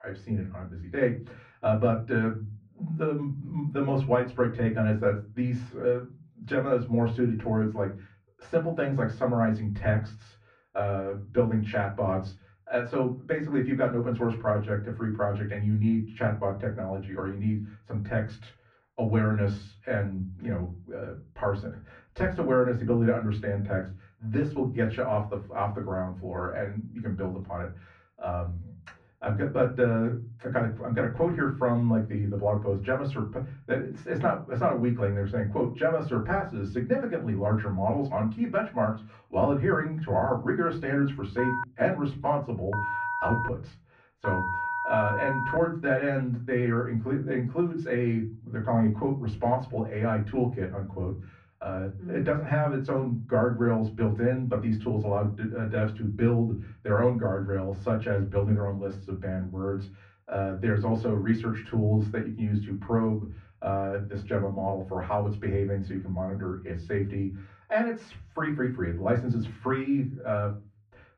I've seen it on a busy day. Uh, but uh, the m- the most widespread take on it is that these uh, Gemma is more suited towards like simple things like summarizing texts. Uh, building chatbots uh, so basically if you've got an open source project a free project and you need chatbot technology or you need some text awareness and you know uh, parsing, text awareness the ability to understand text this will get you off the off the ground floor and you can build upon it um i've got but uh I got. A, I've got a quote here from like the, the blog post. Gemma, it's, it's not it's not a weakling. They're saying, "Quote, Gemma surpasses significantly larger models on key benchmarks while adhering to our rigorous standards for safe and responsible outputs." So, uh, and towards that end, they are include includes a they're calling a quote responsible AI toolkit." Unquote. Uh, mm-hmm. It doesn't have its own guardrails built in, but these tools allow d- uh, devs to build their own guardrails, such as building their own lists of banned words. Uh, there's also research tools that you can use to probe uh, this gemma model for how it's behaving so you can monitor its safety and it's free free free the license is free uh,